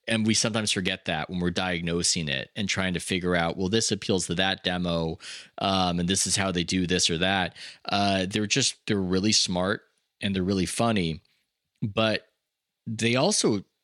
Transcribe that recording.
And we sometimes forget that when we're diagnosing it and trying to figure out, well, this appeals to that demo, um, and this is how they do this or that. Uh, they're just—they're really smart and they're really funny, but they also